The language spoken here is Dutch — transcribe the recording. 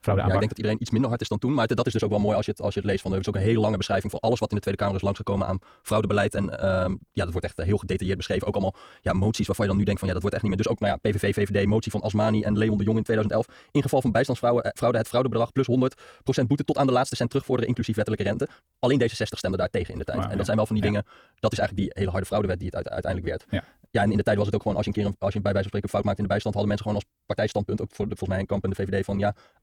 ja Ik denk dat iedereen iets minder hard is dan toen. Maar het, dat is dus ook wel mooi als je het, als je het leest. Er is ook een hele lange beschrijving van alles wat in de Tweede Kamer is langsgekomen aan fraudebeleid. En um, ja, dat wordt echt uh, heel gedetailleerd beschreven. Ook allemaal ja, moties waarvan je dan nu denkt van ja, dat wordt echt niet meer. Dus ook nou ja, PVV, VVD, motie van Asmani en Leon de Jong in 2011. In geval van bijstandsfraude eh, fraude, het fraudebedrag plus 100... Procent boete tot aan de laatste cent terugvorderen, inclusief wettelijke rente. Alleen deze 66 stemden daar tegen in de tijd. Oh ja, en ja. dat zijn wel van die ja. dingen, dat is eigenlijk die hele harde fraudewet die het uit, uiteindelijk werd. Ja. ja, en in de tijd was het ook gewoon als je een keer een als je een, bij wijze van spreken fout maakt in de bijstand, hadden mensen gewoon als partijstandpunt, ook voor de volgens mij Henk kamp en de VVD: van ja,